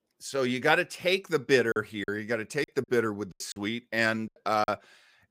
So you got to take the bitter here. You got to take the bitter with the sweet and uh